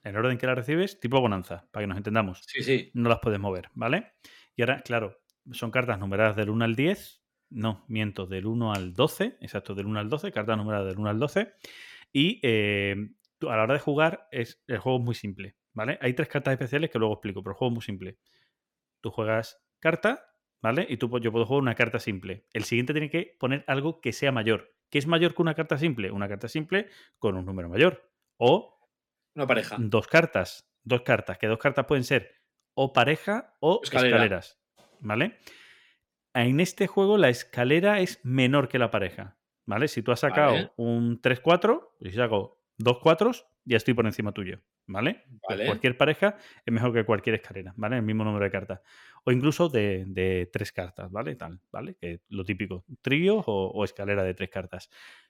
En el orden que la recibes, tipo bonanza, para que nos entendamos. Sí, sí. No las puedes mover, ¿vale? Y ahora, claro, son cartas numeradas del 1 al 10. No, miento, del 1 al 12. Exacto, del 1 al 12, cartas numeradas del 1 al 12. Y eh, a la hora de jugar es. El juego es muy simple, ¿vale? Hay tres cartas especiales que luego explico, pero el juego es muy simple. Tú juegas carta, ¿vale? Y tú pues, yo puedo jugar una carta simple. El siguiente tiene que poner algo que sea mayor. ¿Qué es mayor que una carta simple? Una carta simple con un número mayor. O. Una pareja. Dos cartas. Dos cartas. Que dos cartas pueden ser o pareja o escalera. escaleras. ¿Vale? En este juego la escalera es menor que la pareja. ¿Vale? Si tú has sacado vale. un 3-4, pues si saco dos 4, ya estoy por encima tuyo. ¿Vale? vale. Pues cualquier pareja es mejor que cualquier escalera, ¿vale? El mismo número de cartas. O incluso de, de tres cartas, ¿vale? Tal, ¿vale? Que lo típico, trío o, o escalera de tres cartas.